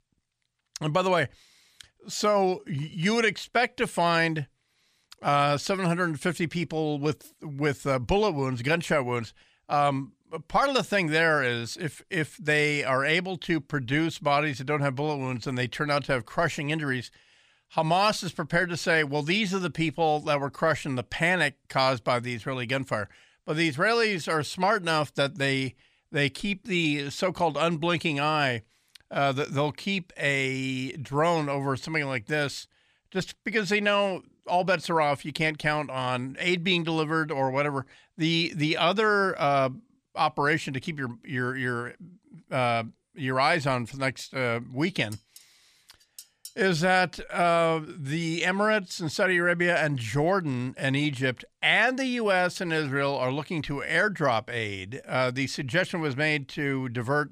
And by the way, so you would expect to find uh, seven hundred and fifty people with with uh, bullet wounds, gunshot wounds. Um, part of the thing there is if if they are able to produce bodies that don't have bullet wounds and they turn out to have crushing injuries, Hamas is prepared to say, "Well, these are the people that were crushing the panic caused by the Israeli gunfire." But the Israelis are smart enough that they. They keep the so called unblinking eye. Uh, they'll keep a drone over something like this just because they know all bets are off. You can't count on aid being delivered or whatever. The, the other uh, operation to keep your, your, your, uh, your eyes on for the next uh, weekend. Is that uh, the Emirates and Saudi Arabia and Jordan and Egypt and the US and Israel are looking to airdrop aid? Uh, the suggestion was made to divert